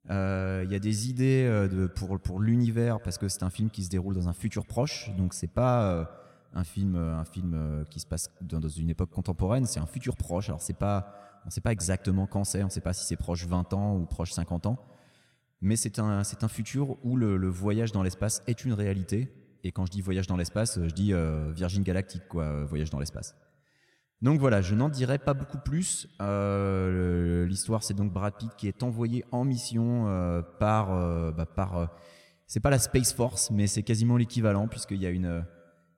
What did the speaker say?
euh, y a des idées de, pour, pour l'univers parce que c'est un film qui se déroule dans un futur proche donc c'est pas euh, un, film, un film qui se passe dans une époque contemporaine c'est un futur proche alors c'est pas, on sait pas exactement quand c'est on sait pas si c'est proche 20 ans ou proche 50 ans mais c'est un, c'est un futur où le, le voyage dans l'espace est une réalité et quand je dis voyage dans l'espace je dis euh, Virgin Galactique quoi, voyage dans l'espace donc voilà, je n'en dirai pas beaucoup plus. Euh, le, l'histoire, c'est donc Brad Pitt qui est envoyé en mission euh, par. Euh, bah, par euh, c'est pas la Space Force, mais c'est quasiment l'équivalent, puisqu'il y a une,